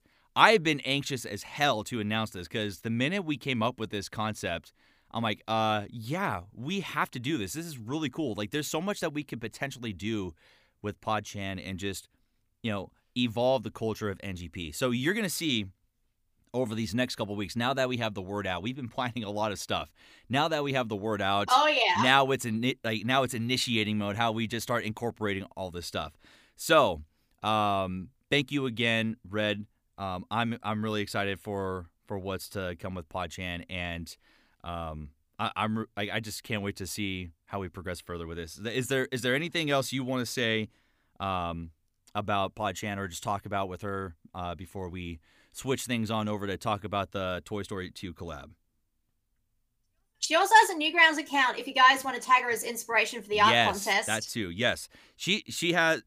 I've been anxious as hell to announce this because the minute we came up with this concept, I'm like, uh yeah, we have to do this. This is really cool. Like there's so much that we could potentially do with PodChan and just, you know, evolve the culture of NGP. So you're gonna see over these next couple of weeks, now that we have the word out, we've been planning a lot of stuff now that we have the word out. Oh, yeah. Now it's in, like, now it's initiating mode, how we just start incorporating all this stuff. So, um, thank you again, red. Um, I'm, I'm really excited for, for what's to come with pod Chan. And, um, I, I'm, re- I, I just can't wait to see how we progress further with this. Is there, is there anything else you want to say, um, about pod Chan or just talk about with her, uh, before we, Switch things on over to talk about the Toy Story Two collab. She also has a Newgrounds account. If you guys want to tag her as inspiration for the art yes, contest, that too. Yes, she she has